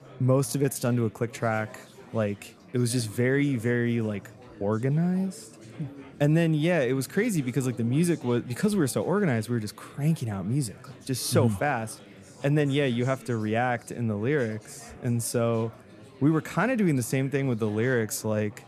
most of it's done to a click track. Like it was just very, very like organized. And then yeah, it was crazy because like the music was because we were so organized, we were just cranking out music like just so mm-hmm. fast. And then yeah, you have to react in the lyrics, and so we were kind of doing the same thing with the lyrics, like